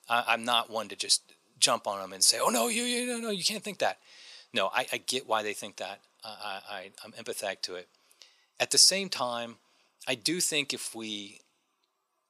I, I'm not one to just jump on them and say, oh, no, you you, no, no you can't think that. No, I, I get why they think that. Uh, I, I, I'm empathetic to it. At the same time, I do think if we